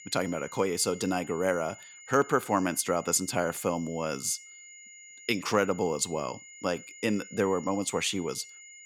we're talking about a So Denai Guerrera, Her performance throughout this entire film was. Incredible as well. Like, in there were moments where she was